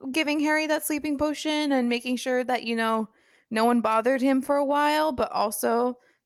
giving Harry that sleeping potion and making sure that, you know, no one bothered him for a while. But also,